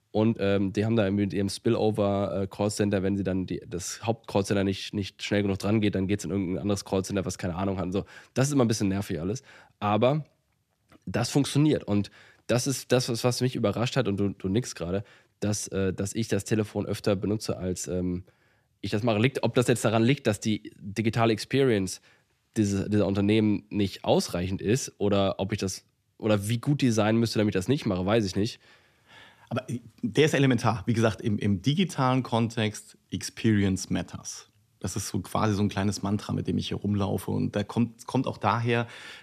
Und ähm, die haben da mit ihrem Spillover äh, Callcenter, wenn sie dann die, das Hauptcallcenter nicht, nicht schnell genug dran geht, dann geht es in irgendein anderes Callcenter, was keine Ahnung hat. Und so. Das ist immer ein bisschen nervig alles. Aber das funktioniert. Und das ist das, was, was mich überrascht hat, und du, du nickst gerade, dass, äh, dass ich das Telefon öfter benutze als... Ähm, ich das mache, liegt, ob das jetzt daran liegt, dass die digitale Experience dieser dieses Unternehmen nicht ausreichend ist oder ob ich das oder wie gut die sein müsste, damit ich das nicht mache, weiß ich nicht. Aber der ist ja elementar. Wie gesagt, im, im digitalen Kontext Experience matters. Das ist so quasi so ein kleines Mantra, mit dem ich hier rumlaufe. Und da kommt, kommt auch daher,